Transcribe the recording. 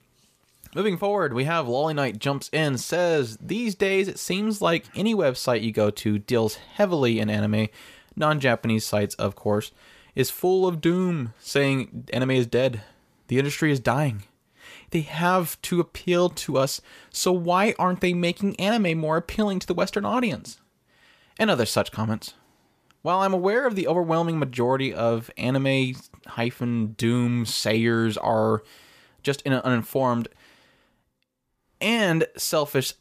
Moving forward, we have Lolly Knight jumps in says these days it seems like any website you go to deals heavily in anime. Non-Japanese sites, of course, is full of doom saying anime is dead. The industry is dying. They have to appeal to us, so why aren't they making anime more appealing to the Western audience? And other such comments. While I'm aware of the overwhelming majority of anime hyphen doom sayers are just in an uninformed. And selfish,